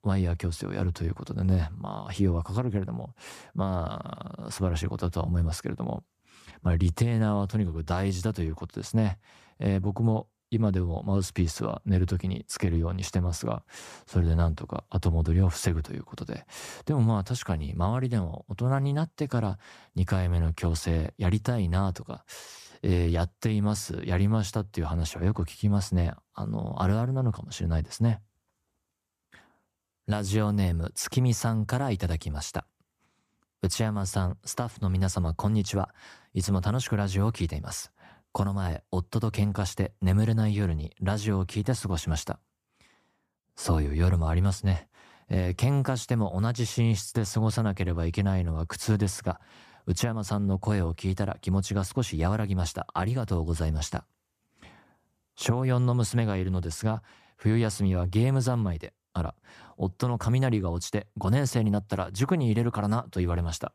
ワイヤー矯正をやるということでね。まあ、費用はかかるけれども。まあ、素晴らしいことだとは思いますけれども。まあ、リテーナーはとにかく大事だということですね。えー、僕も今でもマウスピースは寝るときにつけるようにしてますが、それでなんとか後戻りを防ぐということで。でもまあ、確かに周りでも大人になってから2回目の矯正やりたいなぁとか、えー、やっています。やりましたっていう話はよく聞きますね。あの、あるあるなのかもしれないですね。ラジオネーム、月見さんからいただきました。内山さん、スタッフの皆様、こんにちは。いつも楽しくラジオを聴いています。この前、夫と喧嘩して眠れない夜にラジオを聴いて過ごしました。そういう夜もありますね、えー。喧嘩しても同じ寝室で過ごさなければいけないのは苦痛ですが、内山さんの声を聞いたら気持ちが少し和らぎましたありがとうございました小4の娘がいるのですが冬休みはゲーム三昧であら夫の雷が落ちて5年生になったら塾に入れるからなと言われました